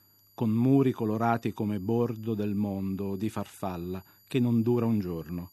con muri colorati come bordo del mondo di farfalla, che non dura un giorno.